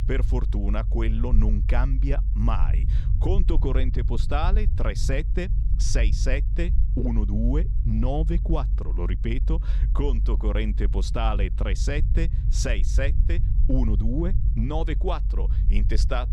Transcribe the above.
Per fortuna quello non cambia mai. Conto corrente postale: 37671294. Lo ripeto. Conto corrente postale: 37671294. 1294,